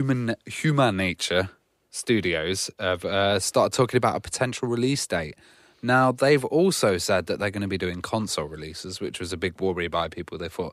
Human Nature Studios have uh, started talking about a potential release date. Now they've also said that they're going to be doing console releases which was a big worry by people they